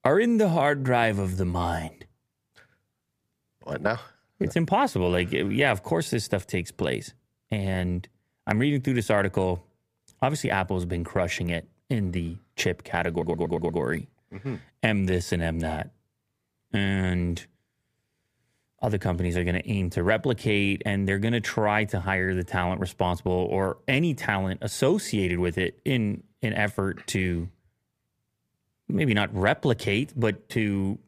Are in the hard drive of the mind. What right now? No. It's impossible. Like, it, yeah, of course, this stuff takes place. And I'm reading through this article. Obviously, Apple has been crushing it in the chip category mm-hmm. M this and M that. And other companies are going to aim to replicate and they're going to try to hire the talent responsible or any talent associated with it in an effort to. Maybe not replicate, but to